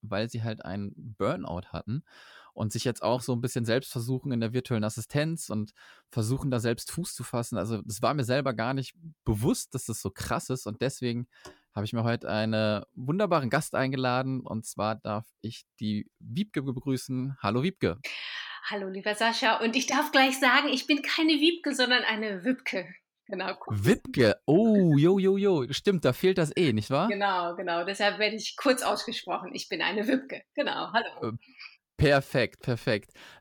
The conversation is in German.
weil sie halt einen Burnout hatten und sich jetzt auch so ein bisschen selbst versuchen in der virtuellen Assistenz und versuchen da selbst Fuß zu fassen. Also, das war mir selber gar nicht bewusst, dass das so krass ist. Und deswegen habe ich mir heute einen wunderbaren Gast eingeladen. Und zwar darf ich die Wiebke begrüßen. Hallo, Wiebke. Hallo, lieber Sascha. Und ich darf gleich sagen, ich bin keine Wiebke, sondern eine Wübke. Genau, cool. Wipke. Oh, jo, jo, jo. Stimmt, da fehlt das eh, nicht wahr? Genau, genau. Deshalb werde ich kurz ausgesprochen. Ich bin eine Wipke. Genau, hallo. Perfekt, perfekt.